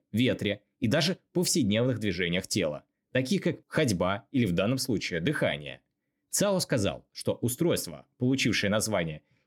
ветре и даже повседневных движениях тела, таких как ходьба или в данном случае дыхание. Цао сказал, что устройство, получившее название